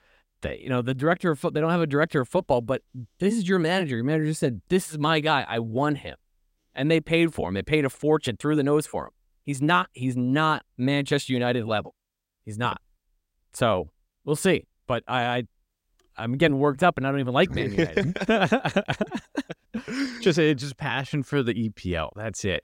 they, you know, the director of fo- they don't have a director of football, but this is your manager. Your manager just said, this is my guy. I won him, and they paid for him. They paid a fortune through the nose for him. He's not. He's not Manchester United level. He's not. So we'll see. But I, I, I'm getting worked up, and I don't even like Manchester. Just just passion for the EPL. That's it.